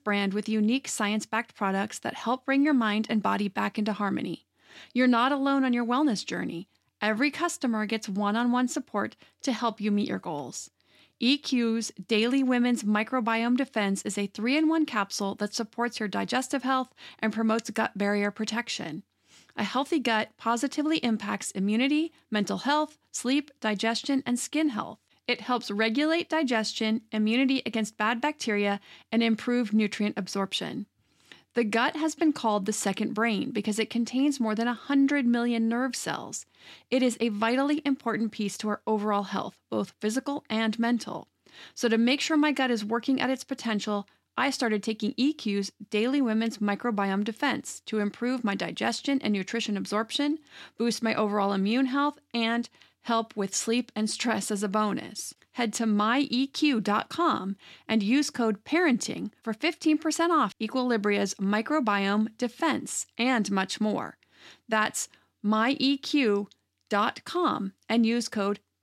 brand with unique science backed products that help bring your mind and body back into harmony. You're not alone on your wellness journey, every customer gets one on one support to help you meet your goals. EQ's Daily Women's Microbiome Defense is a three in one capsule that supports your digestive health and promotes gut barrier protection. A healthy gut positively impacts immunity, mental health, sleep, digestion, and skin health. It helps regulate digestion, immunity against bad bacteria, and improve nutrient absorption. The gut has been called the second brain because it contains more than 100 million nerve cells. It is a vitally important piece to our overall health, both physical and mental. So, to make sure my gut is working at its potential, I started taking EQ's Daily Women's Microbiome Defense to improve my digestion and nutrition absorption, boost my overall immune health, and help with sleep and stress as a bonus. Head to myeq.com and use code parenting for 15% off Equilibria's microbiome defense and much more. That's myeq.com and use code